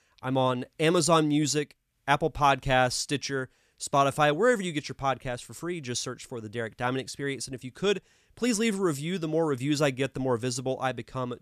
I'm on Amazon Music, Apple Podcasts, Stitcher, Spotify, wherever you get your podcast for free. Just search for the Derek Diamond Experience. And if you could, please leave a review. The more reviews I get, the more visible I become